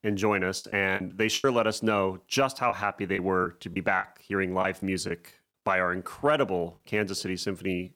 and join us, and they sure let us know just how happy they were to be back hearing live music by our incredible Kansas City Symphony